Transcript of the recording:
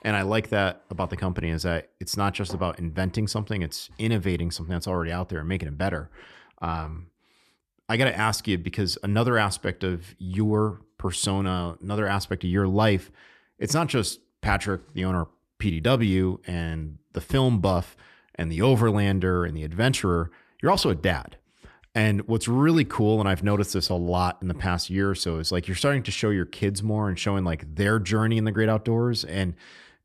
and I like that about the company is that it's not just about inventing something it's innovating something that's already out there and making it better. Um, I gotta ask you because another aspect of your persona, another aspect of your life, it's not just Patrick, the owner of PDW and the film buff and the overlander and the adventurer. you're also a dad. And what's really cool, and I've noticed this a lot in the past year or so, is like you're starting to show your kids more and showing like their journey in the great outdoors and,